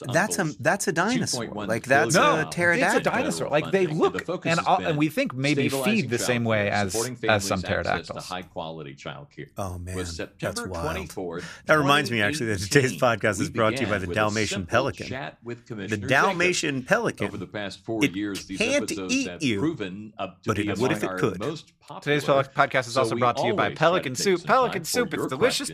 That's a that's a dinosaur like that's no, a pterodactyl. It's a dinosaur like they look and and we think maybe feed the same way as as some pterodactyls. Oh man, that's wild! That reminds me actually that today's podcast is brought to you by the Dalmatian Pelican. The Dalmatian Pelican it can't eat you, but it that's would right. if it could. Today's podcast is also brought to you by Pelican Soup. Pelican Soup it's delicious,